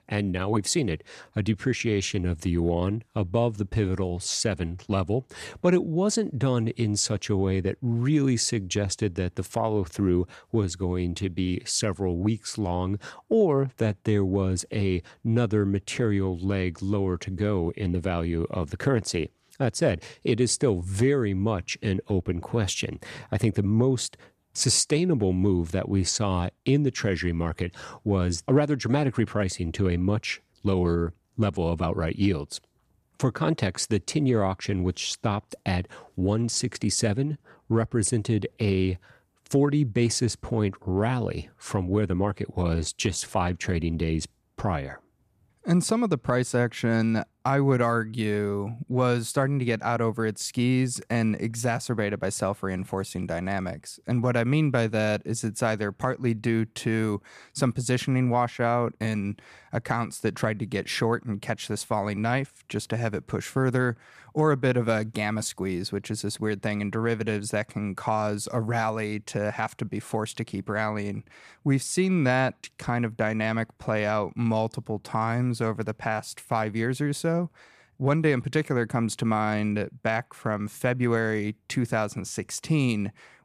And now we've seen it a depreciation of the yuan above the pivotal seven level. But it wasn't done in such a way that really suggested that the follow through was going to be several weeks long or that there was a, another material leg lower to go in the value of the currency. That said, it is still very much an open question. I think the most sustainable move that we saw in the Treasury market was a rather dramatic repricing to a much lower level of outright yields. For context, the 10 year auction, which stopped at 167, represented a 40 basis point rally from where the market was just five trading days prior. And some of the price action. I would argue, was starting to get out over its skis and exacerbated by self reinforcing dynamics. And what I mean by that is it's either partly due to some positioning washout and accounts that tried to get short and catch this falling knife just to have it push further, or a bit of a gamma squeeze, which is this weird thing in derivatives that can cause a rally to have to be forced to keep rallying. We've seen that kind of dynamic play out multiple times over the past five years or so. One day in particular comes to mind back from February